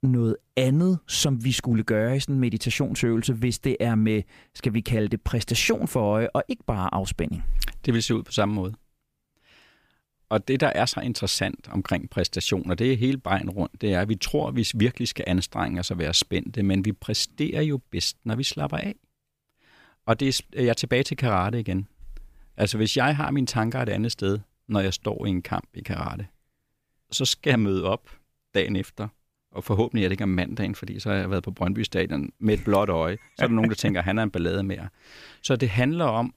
noget andet, som vi skulle gøre i sådan en meditationsøvelse, hvis det er med, skal vi kalde det, præstation for øje, og ikke bare afspænding? Det vil se ud på samme måde. Og det, der er så interessant omkring præstation, og det er hele vejen rundt, det er, at vi tror, at vi virkelig skal anstrenge os og være spændte, men vi præsterer jo bedst, når vi slapper af. Og det er, jeg er tilbage til karate igen. Altså, hvis jeg har mine tanker et andet sted, når jeg står i en kamp i karate, så skal jeg møde op dagen efter og forhåbentlig er det ikke om mandagen, fordi så har jeg været på Brøndby Stadion med et blåt øje. Så er der nogen, der tænker, at han er en ballade med jer. Så det handler om